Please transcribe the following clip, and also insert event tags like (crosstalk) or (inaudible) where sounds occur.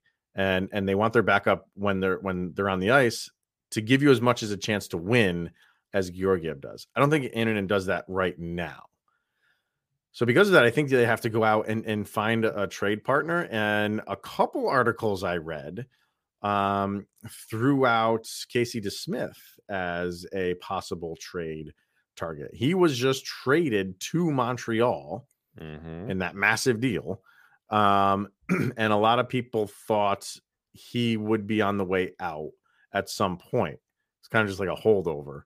and and they want their backup when they're when they're on the ice. To give you as much as a chance to win as Georgiev does. I don't think Anonym does that right now. So, because of that, I think they have to go out and, and find a trade partner. And a couple articles I read um, threw out Casey DeSmith as a possible trade target. He was just traded to Montreal mm-hmm. in that massive deal. Um, (clears throat) and a lot of people thought he would be on the way out. At some point. It's kind of just like a holdover.